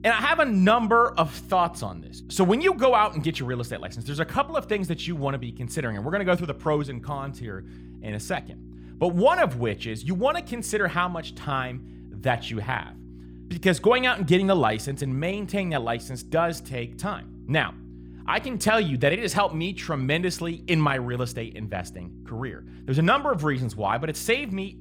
And I have a number of thoughts on this. So, when you go out and get your real estate license, there's a couple of things that you want to be considering. And we're going to go through the pros and cons here in a second. But one of which is you want to consider how much time that you have because going out and getting a license and maintaining that license does take time now i can tell you that it has helped me tremendously in my real estate investing career there's a number of reasons why but it saved me